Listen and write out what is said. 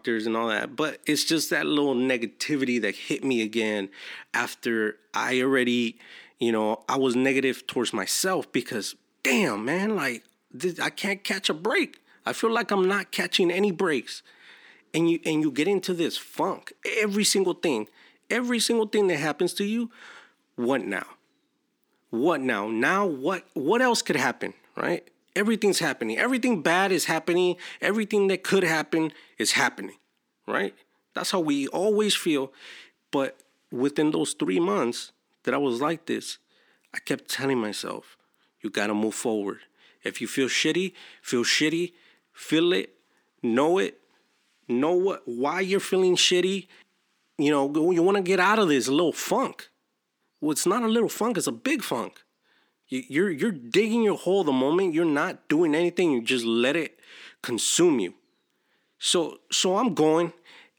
and all that but it's just that little negativity that hit me again after i already you know i was negative towards myself because damn man like this, i can't catch a break i feel like i'm not catching any breaks and you and you get into this funk every single thing every single thing that happens to you what now what now now what what else could happen right everything's happening everything bad is happening everything that could happen is happening right that's how we always feel but within those three months that i was like this i kept telling myself you gotta move forward if you feel shitty feel shitty feel it know it know what, why you're feeling shitty you know you want to get out of this little funk well, it's not a little funk, it's a big funk. You're, you're digging your hole the moment you're not doing anything, you just let it consume you. So, so I'm going